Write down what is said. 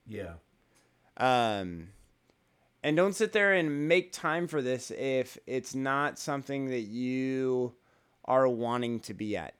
Yeah. Um. And don't sit there and make time for this if it's not something that you are wanting to be at.